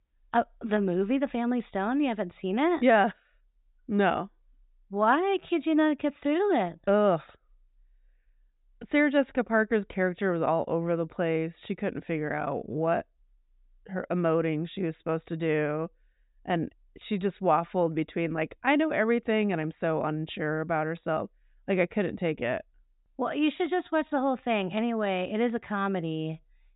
Uh, the movie, The Family Stone, you haven't seen it? Yeah. No. Why could you not get through it? Ugh. Sarah Jessica Parker's character was all over the place. She couldn't figure out what her emoting she was supposed to do. And she just waffled between, like, I know everything and I'm so unsure about herself. Like, I couldn't take it. Well, you should just watch the whole thing. Anyway, it is a comedy.